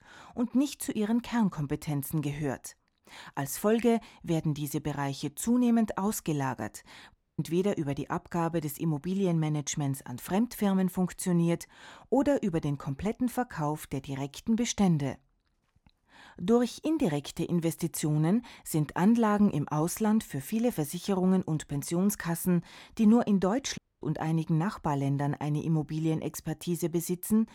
und nicht zu ihren Kernkompetenzen gehört. Als Folge werden diese Bereiche zunehmend ausgelagert, entweder über die Abgabe des Immobilienmanagements an Fremdfirmen funktioniert oder über den kompletten Verkauf der direkten Bestände. Durch indirekte Investitionen sind Anlagen im Ausland für viele Versicherungen und Pensionskassen, die nur in Deutschland und einigen Nachbarländern eine Immobilienexpertise besitzen,